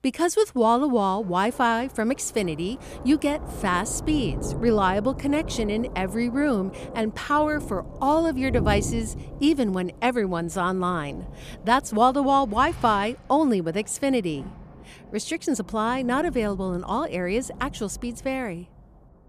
Because with wall to wall Wi Fi from Xfinity, you get fast speeds, reliable connection in every room, and power for all of your devices, even when everyone's online. That's wall to wall Wi Fi only with Xfinity. Restrictions apply, not available in all areas, actual speeds vary.